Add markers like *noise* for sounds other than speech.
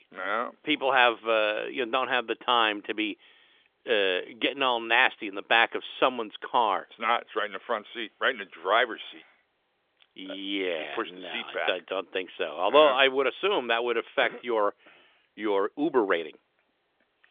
Yeah. People have, uh, you know, don't have the time to be uh, getting all nasty in the back of someone's car. It's not. It's right in the front seat. Right in the driver's seat. Yeah. Pushing no, the seat back. I d- don't think so. Although yeah. I would assume that would affect *laughs* your, your Uber rating.